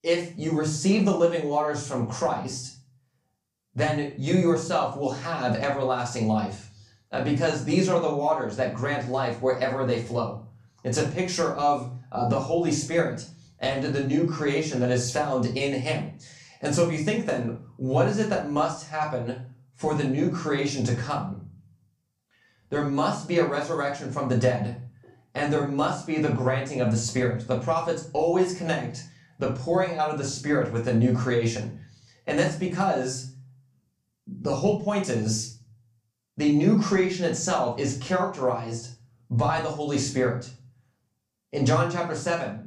if you receive the living waters from Christ, then you yourself will have everlasting life. Because these are the waters that grant life wherever they flow. It's a picture of the Holy Spirit and the new creation that is found in Him. And so if you think then, what is it that must happen for the new creation to come? There must be a resurrection from the dead. And there must be the granting of the Spirit. The prophets always connect the pouring out of the Spirit with the new creation. And that's because the whole point is the new creation itself is characterized by the Holy Spirit. In John chapter 7,